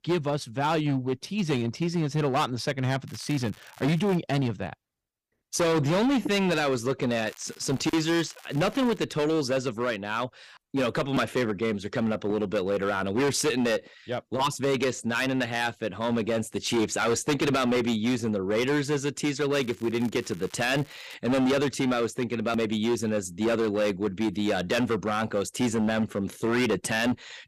give us value with teasing. And teasing has hit a lot in the second half of the season. Are you doing any of that? So the only thing that I was looking at some teasers, nothing with the totals as of right now. You know, a couple of my favorite games are coming up a little bit later on, and we were sitting at yep. Las Vegas nine and a half at home against the Chiefs. I was thinking about maybe using the Raiders as a teaser leg if we didn't get to the ten, and then the other team I was thinking about maybe using as the other leg would be the uh, Denver Broncos, teasing them from three to ten,